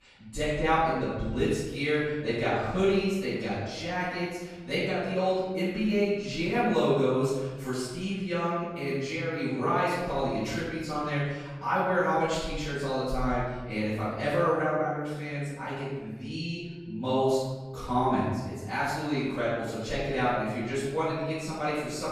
decked out in the Blitz gear. They've got hoodies. They've got jackets. They've got the old NBA jam logos for Steve Young and Jerry Rice with all the attributes on there. I wear homage t shirts all the time. And if I'm ever around Niners fans, I get the most. Comments. It's absolutely incredible. So check it out. And if you're just wanted to get somebody for